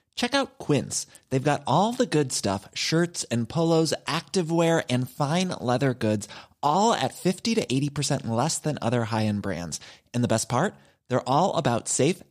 Check out Quince. They've got all the good stuff, shirts and polos, activewear and fine leather goods, all at 50 to 80% less than other high-end brands. And the best part? They're all about safe,